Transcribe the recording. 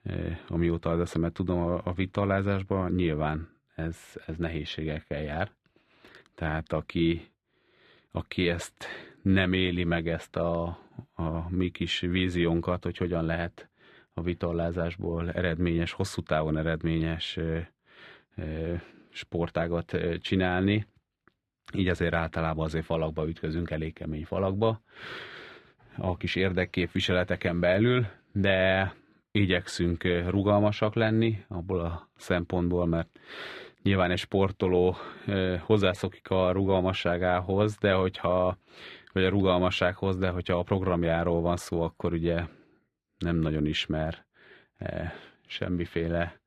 e, amióta az eszemet tudom a vitalázásban, nyilván ez, ez nehézségekkel jár. Tehát aki aki ezt nem éli meg, ezt a, a mi kis víziónkat, hogy hogyan lehet a vitallázásból eredményes, hosszú távon eredményes sportágat csinálni. Így azért általában azért falakba ütközünk, elég kemény falakba. A kis érdekképviseleteken belül, de igyekszünk rugalmasak lenni abból a szempontból, mert nyilván egy sportoló hozzászokik a rugalmasságához, de hogyha vagy a rugalmassághoz, de hogyha a programjáról van szó, akkor ugye nem nagyon ismer eh, semmiféle